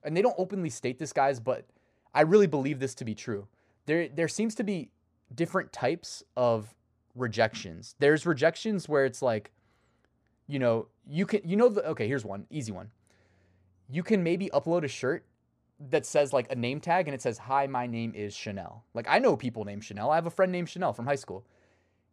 and they don't openly state this guys but i really believe this to be true there there seems to be different types of rejections there's rejections where it's like you know, you can, you know, the, okay, here's one easy one. You can maybe upload a shirt that says like a name tag and it says, Hi, my name is Chanel. Like, I know people named Chanel. I have a friend named Chanel from high school.